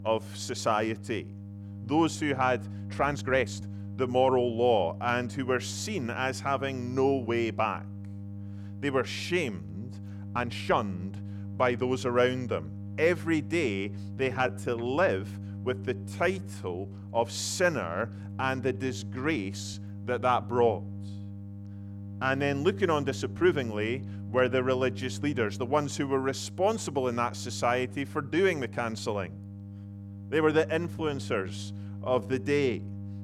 of society, those who had transgressed the moral law and who were seen as having no way back. They were shamed and shunned by those around them. Every day they had to live with the title of sinner and the disgrace that that brought. And then looking on disapprovingly were the religious leaders, the ones who were responsible in that society for doing the cancelling. They were the influencers of the day,